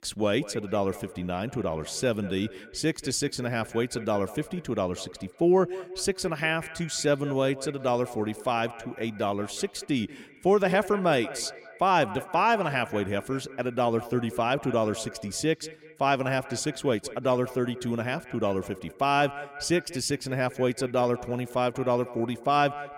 weights at a dollar fifty nine to a dollar seventy, six to six and a half weights, a dollar fifty to a dollar sixty four, six and a half to seven weights at a dollar forty five to a dollar sixty. For the heifer mates, five to five and a half weight heifers at a dollar thirty five to a dollar sixty six, five and a half to six weights, a dollar thirty two and a half to a dollar fifty five, six to six and a half weights, a dollar twenty five to a dollar forty five